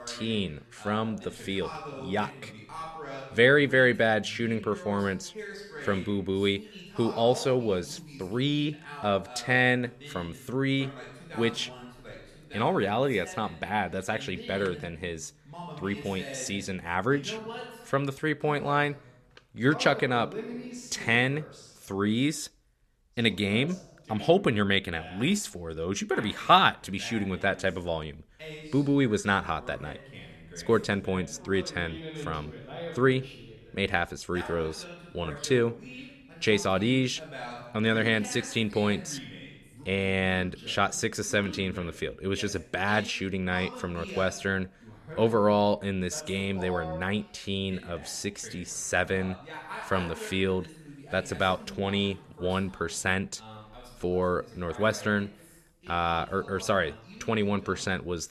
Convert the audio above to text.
from the field. Yuck! Very, very bad shooting performance from Boo Booey, who also was three of ten from three. Which, in all reality, that's not bad. That's actually better than his three-point season average. From the three point line, you're chucking up 10 threes in a game. I'm hoping you're making at least four of those. You better be hot to be shooting with that type of volume. Boo Booey was not hot that night. Scored 10 points, three of 10 from three, made half his free throws, one of two. Chase Audige, on the other hand, 16 points, and shot six of 17 from the field. It was just a bad shooting night from Northwestern. Overall, in this game, they were 19 of 67 from the field. That's about 21 percent for Northwestern. Uh, or, or, sorry, 21 percent was